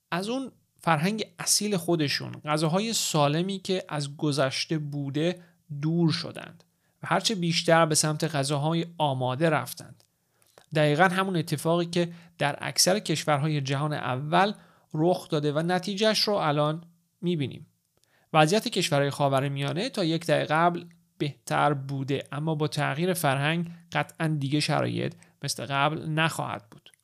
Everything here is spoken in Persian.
از اون فرهنگ اصیل خودشون غذاهای سالمی که از گذشته بوده دور شدند و هرچه بیشتر به سمت غذاهای آماده رفتند دقیقا همون اتفاقی که در اکثر کشورهای جهان اول رخ داده و نتیجهش رو الان میبینیم وضعیت کشورهای خاور میانه تا یک دقیقه قبل بهتر بوده اما با تغییر فرهنگ قطعا دیگه شرایط مثل قبل نخواهد بود